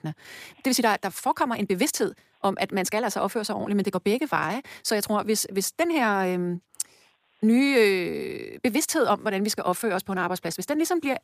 Det vil sige, at der, der forekommer en bevidsthed om at man skal altså opføre sig ordentligt, men det går begge veje. Så jeg tror, hvis, hvis den her øh, nye øh, bevidsthed om, hvordan vi skal opføre os på en arbejdsplads, hvis den ligesom bliver,